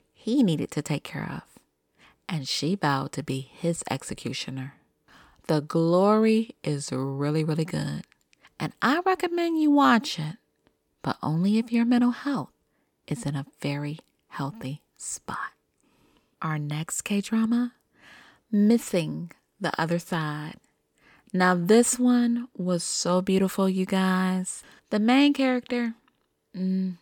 he needed to take care of. And she vowed to be his executioner. The glory is really, really good. And I recommend you watch it. But only if your mental health is in a very healthy spot. Our next K drama Missing the Other Side. Now, this one was so beautiful, you guys. The main character, mm,